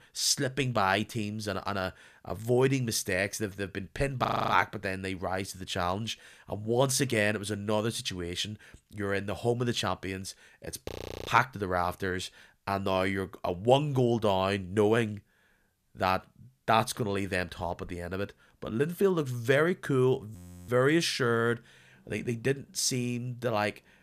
slipping by teams and, and uh, avoiding mistakes. They've they've been pinned back, but then they rise to the challenge. And once again, it was another situation. You're in the home of the champions. It's packed to the rafters, and now you're a one goal down, knowing that that's going to leave them top at the end of it. But Linfield looked very cool, very assured. They they didn't seem to like